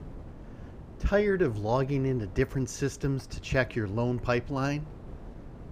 Tired of logging into different systems to check your loan pipeline?